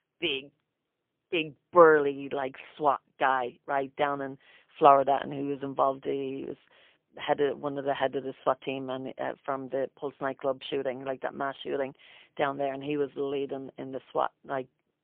big, big burly like SWAT guy, right down in Florida, and he was involved. He was. Head of one of the head of the SWAT team and uh, from the Pulse nightclub shooting, like that mass shooting down there. And he was leading in the SWAT, like